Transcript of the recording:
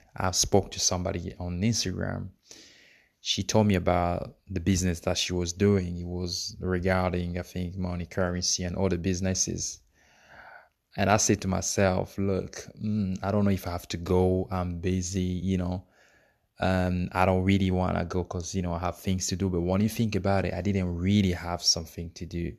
i spoke to somebody on instagram she told me about the business that she was doing. It was regarding, I think, money currency and other businesses. And I said to myself, "Look, mm, I don't know if I have to go. I'm busy, you know. Um, I don't really want to go because you know I have things to do. But when you think about it, I didn't really have something to